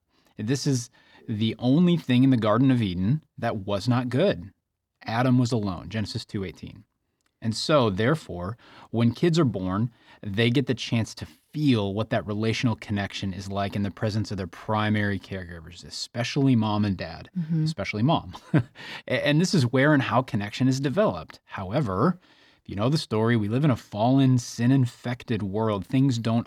this is the only thing in the garden of eden that was not good adam was alone genesis 2.18 and so, therefore, when kids are born, they get the chance to feel what that relational connection is like in the presence of their primary caregivers, especially mom and dad, mm-hmm. especially mom. and this is where and how connection is developed. However, if you know the story, we live in a fallen, sin infected world. Things